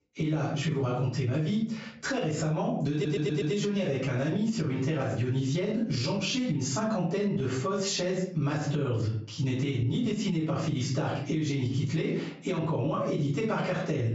et là, je vais vous raconter ma vie, très récemment, de déjeuner avec un ami sur une terrasse dionysienne jonchée d'une cinquantaine de fausses chaises Masters, qui n'étaient ni dessinées par Philippe Stark et Eugénie Kitley, et encore moins éditées par Cartel,